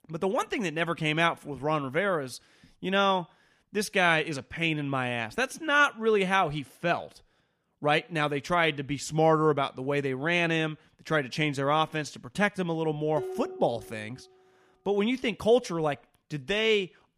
But the one thing that never came out with Ron Rivera is, you know, this guy is a pain in my ass. That's not really how he felt, right? Now, they tried to be smarter about the way they ran him, they tried to change their offense to protect him a little more. Football things. But when you think culture like did they